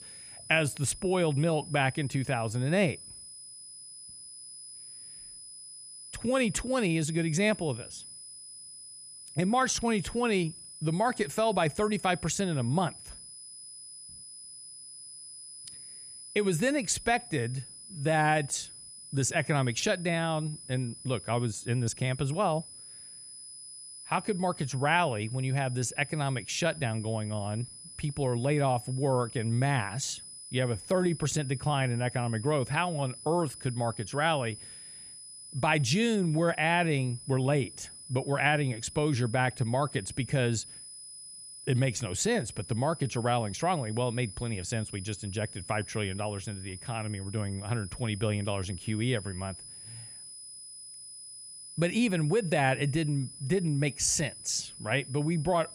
as the spoiled milk back in 2008. 2020 is a good example of this. In March 2020, the market fell by 35% in a month. It was then expected that this economic shutdown, and look, I was in this camp as well. How could markets rally when you have this economic shutdown going on? People are laid off work and mass. You have a 30% decline in economic growth. How on earth could markets rally? By June, we're adding, we're late. But we're adding exposure back to markets because it makes no sense, but the markets are rallying strongly. Well, it made plenty of sense. We just injected five trillion dollars into the economy. We're doing 120 billion dollars in QE every month. But even with that, it didn't, didn't make sense, right? But we brought